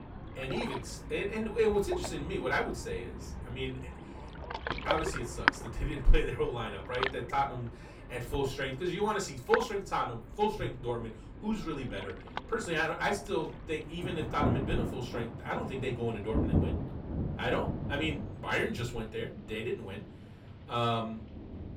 and even and and, and what's interesting to me what I would say is I mean. Obviously, it sucks that they didn't play their whole lineup, right? That Tottenham at full strength, because you want to see full strength Tottenham, full strength Dortmund. Who's really better? Personally, I don't, I still think even if Tottenham had been a full strength, I don't think they'd go into Dortmund and win. I don't. I mean, Byron just went there, they didn't win. Um,